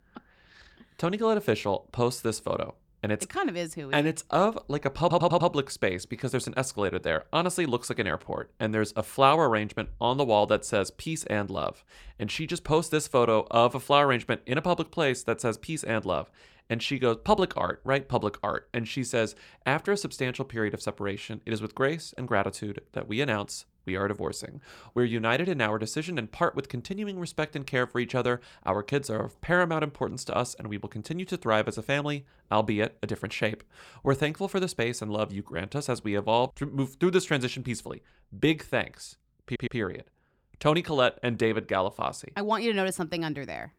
Tony Collette official posts this photo and it's it kind of is who we and are. it's of like a public space because there's an escalator there honestly it looks like an airport and there's a flower arrangement on the wall that says peace and love and she just posts this photo of a flower arrangement in a public place that says peace and love and she goes public art right public art and she says after a substantial period of separation it is with grace and gratitude that we announce we are divorcing we are united in our decision and part with continuing respect and care for each other our kids are of paramount importance to us and we will continue to thrive as a family albeit a different shape we're thankful for the space and love you grant us as we evolve to move through this transition peacefully big thanks period tony Collette and david galafassi i want you to notice something under there